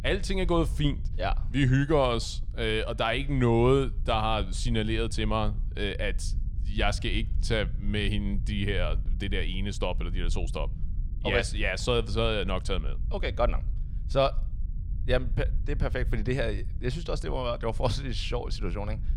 alting er gået fint. Ja. Vi hygger os. Uh, og der er ikke noget, der har signaleret til mig, uh, at jeg skal ikke tage med hende de her, det der ene stop, eller de der to stop. Og okay. ja, ja, så, så jeg nok taget med. Okay, godt nok. Så Jamen, det er perfekt, fordi det her... Jeg synes også, det var, det var forholdsvis en sjov situation, ikke?